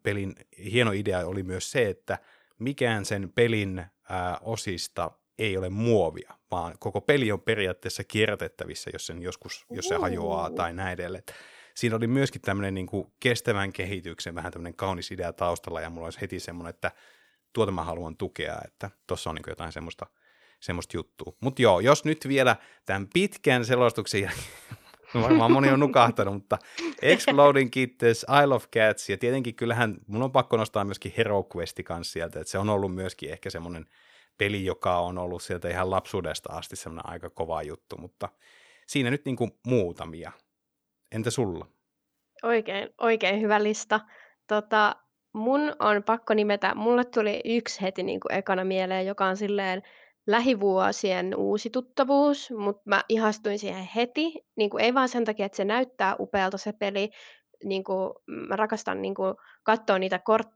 pelin hieno idea oli myös se, että mikään sen pelin ää, osista ei ole muovia, vaan koko peli on periaatteessa kiertettävissä, jos, sen joskus, jos se hajoaa tai näin edelleen. siinä oli myöskin tämmöinen niin kuin kestävän kehityksen vähän tämmöinen kaunis idea taustalla ja mulla olisi heti semmoinen, että tuota mä haluan tukea, että tuossa on niin jotain semmoista, semmoista juttua. Mutta joo, jos nyt vielä tämän pitkän selostuksen jälkeen, Varmaan moni on nukahtanut, mutta Exploding Kids, I Love Cats ja tietenkin kyllähän mun on pakko nostaa myöskin heroquesti Questi kanssa sieltä, että se on ollut myöskin ehkä semmoinen, Peli, joka on ollut sieltä ihan lapsuudesta asti semmoinen aika kova juttu, mutta siinä nyt niin kuin muutamia. Entä sulla? Oikein, oikein hyvä lista. Tota, mun on pakko nimetä, minulle tuli yksi heti niin kuin ekana mieleen, joka on silleen lähivuosien uusi tuttavuus, mutta mä ihastuin siihen heti. Niin kuin ei vaan sen takia, että se näyttää upealta se peli. Niin kuin mä rakastan niin katsoa niitä